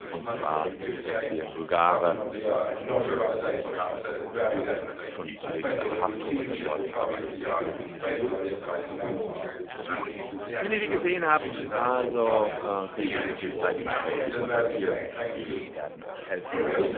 und zwar ist das hier in Bulgare und äh, ist auch schon zu lebenslanger Haft verurteilt worden, aber eben sitzt nicht in der Haft und den suchen die. Wenn ihr die gesehen habt, also äh, könnt ihr jede Polizeidienststelle kontaktieren, die werden euch helfen.